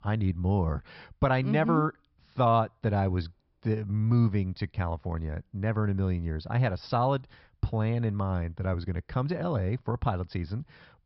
I I need more but I mm-hmm. never thought that I was moving to California never in a million years I had a solid plan in mind that I was going to come to LA for a pilot season